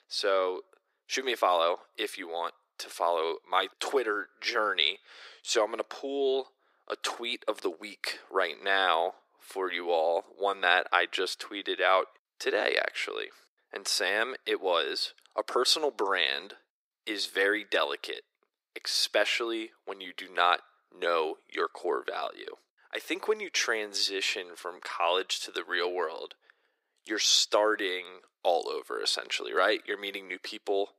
So shoot me a follow if you want to follow my Twitter journey. So I'm gonna pull a tweet of the week right now for you all, one that I just tweeted out today, actually. And Sam, it was a personal brand is very delicate, especially when you do not know your core value. I think when you transition from college to the real world, you're starting all over, essentially, right? You're meeting new people,